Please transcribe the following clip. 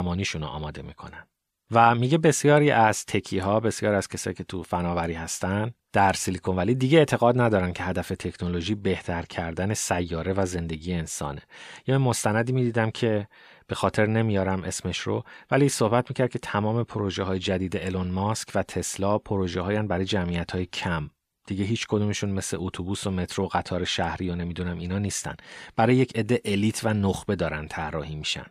رو آماده میکنن و میگه بسیاری از تکی ها بسیار از کسایی که تو فناوری هستن در سیلیکون ولی دیگه اعتقاد ندارن که هدف تکنولوژی بهتر کردن سیاره و زندگی انسانه یا یعنی مستندی میدیدم که به خاطر نمیارم اسمش رو ولی صحبت میکرد که تمام پروژه های جدید الون ماسک و تسلا پروژه های برای جمعیت های کم دیگه هیچ کدومشون مثل اتوبوس و مترو و قطار شهری و نمیدونم اینا نیستن برای یک عده الیت و نخبه دارن طراحی